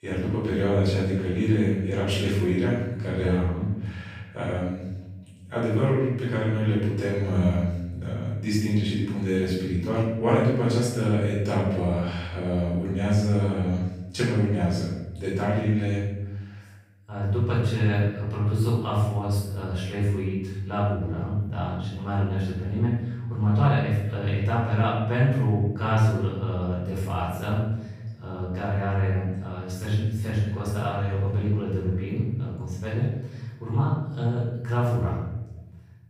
iar da. după perioada aceea de călire era șlefuirea, în care da. adevărul pe care noi le putem distinge și din punct de vedere spirituar, Oare după această etapă urmează ce mai urmează? detaliile? După ce produsul a fost șlefuit la gură da, și nu mai rănește pe nimeni, următoarea etapă era pentru cazul de față, care are, are o peliculă de rubin, cum se vede, urma gravura.